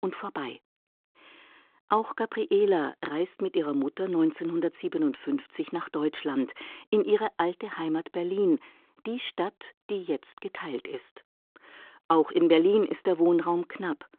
und vorbei. Auch Gabriela reist mit ihrer Mutter 1957 nach Deutschland, in ihre alte Heimat Berlin, die Stadt, die jetzt geteilt ist. Auch in Berlin ist der Wohnraum knapp,